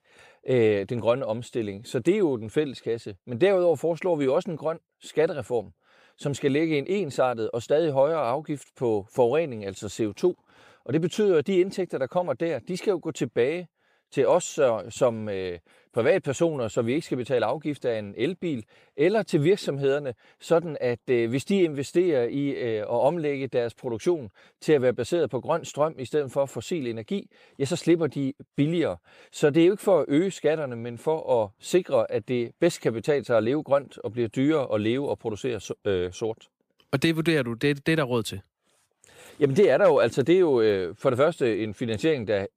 den grønne omstilling. Så det er jo den fælles kasse. Men derudover foreslår vi også en grøn skattereform, som skal lægge en ensartet og stadig højere afgift på forurening, altså CO2. Og det betyder, at de indtægter, der kommer der, de skal jo gå tilbage til os som øh, privatpersoner, så vi ikke skal betale afgifter af en elbil, eller til virksomhederne, sådan at øh, hvis de investerer i øh, at omlægge deres produktion til at være baseret på grøn strøm i stedet for fossil energi, ja, så slipper de billigere. Så det er jo ikke for at øge skatterne, men for at sikre, at det bedst kan betale sig at leve grønt og bliver dyrere at leve og producere so- øh, sort. Og det vurderer du? Det er der råd til? Jamen det er der jo. Altså det er jo for det første en finansiering, der